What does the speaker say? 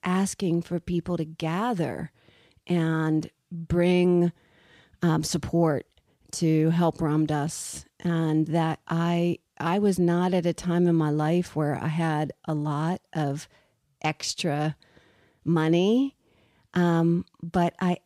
asking for people to gather and bring um, support to help ramdas and that i i was not at a time in my life where i had a lot of extra money um, but I